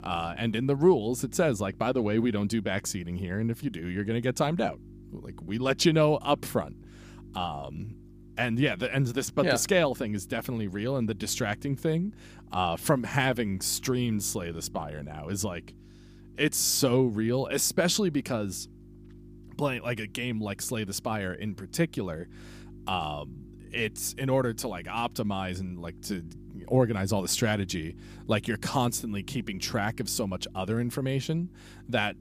and in the rules it says like by the way we don't do backseating here and if you do you're going to get timed out like we let you know up front um, and yeah, the and this, but yeah. the scale thing is definitely real, and the distracting thing uh, from having streamed Slay the Spire now is like, it's so real, especially because playing like a game like Slay the Spire in particular, um, it's in order to like optimize and like to organize all the strategy like you're constantly keeping track of so much other information that